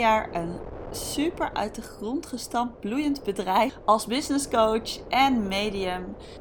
jaar een Super uit de grond gestampt, bloeiend bedrijf als business coach en medium.